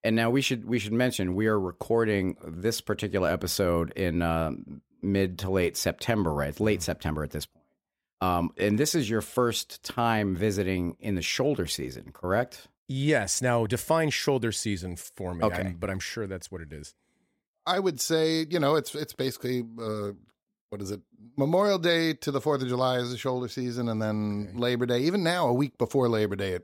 and now we should we should mention we are recording this particular episode in. Uh, mid to late september right late mm-hmm. september at this point um and this is your first time visiting in the shoulder season correct yes now define shoulder season for me okay. I'm, but i'm sure that's what it is i would say you know it's it's basically uh what is it? Memorial Day to the Fourth of July is the shoulder season, and then okay. Labor Day. Even now, a week before Labor Day, it